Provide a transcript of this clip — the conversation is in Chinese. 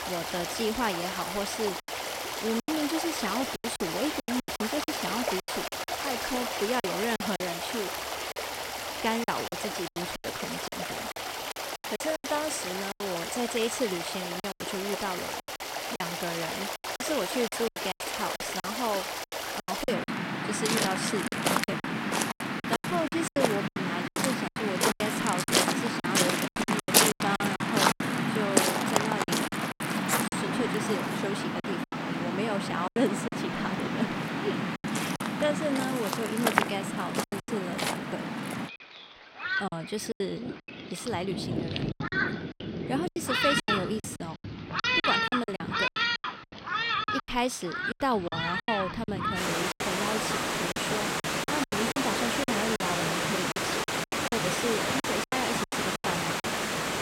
我的计划也好，或是我明明就是想要独处，我一个人旅行就是想要独处，拜托不要有任何人去干扰我自己独处的空间这样。可是呢，当时呢，我在这一次旅行里面，我就遇到了两个人。就是我去住 guest house，然后嗯、呃，会有就是遇到室友嘛，对吧？然后其实我本来就是想说，我住 guest house，我只是想要有一个便宜的地方，然后就在那里纯粹就是有休息的地方而已，我没有想要认识其他的人。但是呢，我就因为住 guest house 认识了两个，嗯、呃，就是也是来旅行的人，然后其实非常有意思哦，不管他们两个。一开始遇到我，然后他们可能有一些的邀请，比如说啊，你明天打算去哪里啊？我们可以一起，或者是哎、欸，等一下要一起吃个饭吗